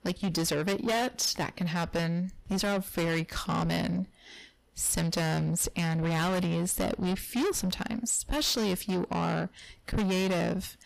like you deserve it yet that can happen these are all very common symptoms and realities that we feel sometimes especially if you are creative